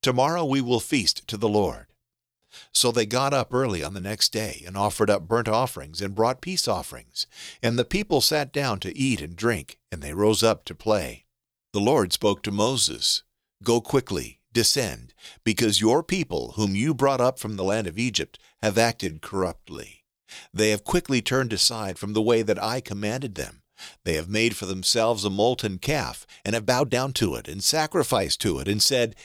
tomorrow we will feast to the lord so they got up early on the next day and offered up burnt offerings and brought peace offerings and the people sat down to eat and drink and they rose up to play the lord spoke to moses Go quickly, descend, because your people, whom you brought up from the land of Egypt, have acted corruptly. They have quickly turned aside from the way that I commanded them. They have made for themselves a molten calf, and have bowed down to it, and sacrificed to it, and said,